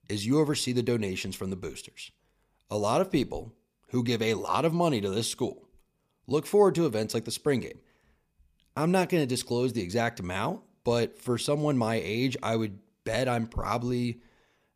is you oversee the donations from the boosters. A lot of people who give a lot of money to this school look forward to events like the spring game. I'm not going to disclose the exact amount, but for someone my age, I would bet I'm probably,